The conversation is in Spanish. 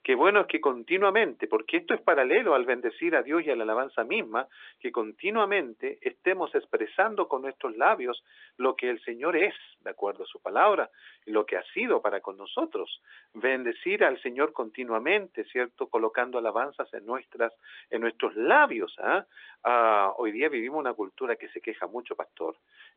Qué bueno es que continuamente, porque esto es paralelo al bendecir a Dios y a la alabanza misma, que continuamente estemos expresando con nuestros labios lo que el Señor es, de acuerdo a su palabra, lo que ha sido para con nosotros, bendecir al Señor continuamente, cierto, colocando alabanzas en nuestras, en nuestros labios, ¿eh? ah, hoy día vivimos una cultura que se queja mucho, pastor,